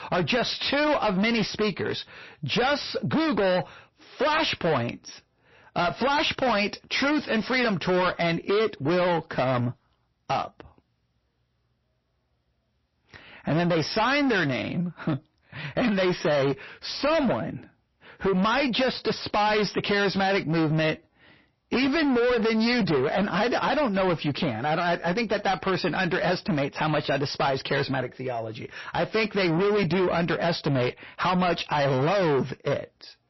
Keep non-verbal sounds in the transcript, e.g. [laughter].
are just two of many speakers just google flashpoints uh, Flashpoint Truth and Freedom Tour, and it will come up. And then they sign their name, [laughs] and they say, "Someone who might just despise the charismatic movement even more than you do." And I, I don't know if you can. I, I think that that person underestimates how much I despise charismatic theology. I think they really do underestimate how much I loathe it